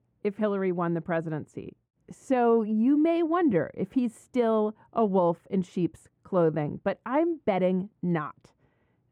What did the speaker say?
if Hillary won the presidency. So you may wonder if he's still a wolf in sheep's clothing, but I'm betting not.